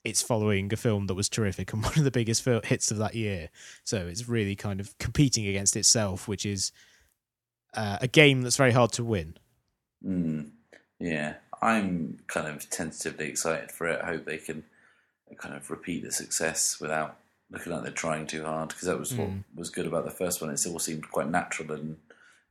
it's following a film that was terrific and one of the biggest fil- hits of that year. So it's really kind of competing against itself, which is uh, a game that's very hard to win. Mm. Yeah. I'm kind of tentatively excited for it. I hope they can. Kind of repeat the success without looking like they're trying too hard because that was what mm. was good about the first one. It all seemed quite natural and,